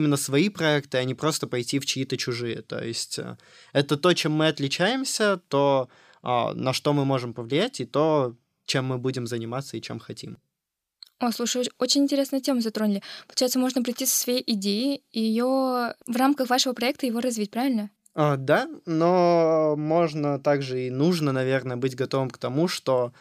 свои проекты, а не просто пойти в чьи-то чужие. То есть uh, это то, чем мы отличаемся, то, uh, на что мы можем повлиять, и то, чем мы будем заниматься и чем хотим. О, oh, слушай, очень интересная тема затронули. Получается, можно прийти со своей идеей и ее в рамках вашего проекта его развить, правильно? Да, но можно также и нужно, наверное, быть готовым к тому, что